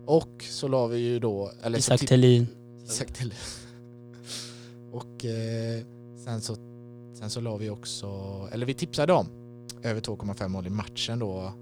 Och så la vi ju då eller, Isak Thelin. Tipp- Isak till och eh, sen, så, sen så la vi också, eller vi tipsade dem över 2,5 mål i matchen då